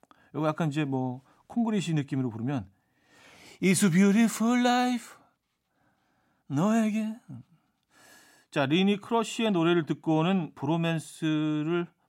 여기 약간 이제 뭐 콩그리시 느낌으로 부르면 It's a beautiful life. 너에게. 자, 리니 크러쉬의 노래를 듣고 오는 브로맨스를,